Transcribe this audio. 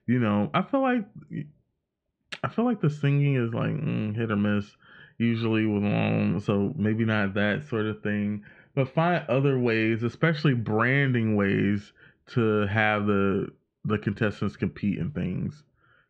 you know. I feel like I feel like the singing is like mm, hit or miss, usually with long. Mm, so maybe not that sort of thing. But find other ways, especially branding ways, to have the the contestants compete in things,